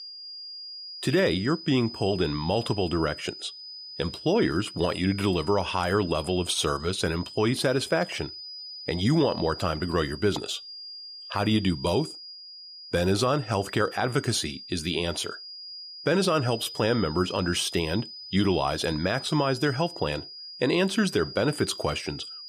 today you're being pulled in multiple directions employers want you to deliver a higher level of service and employee satisfaction and you want more time to grow your business how do you do both benison healthcare advocacy is the answer benison helps plan members understand utilize and maximize their health plan and answers their benefits questions